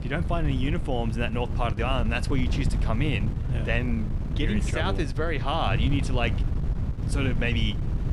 you don't find any uniforms in that north part of the island, that's where you choose to come in. Yeah. Then you're getting in the south is very hard. You need to like sort of maybe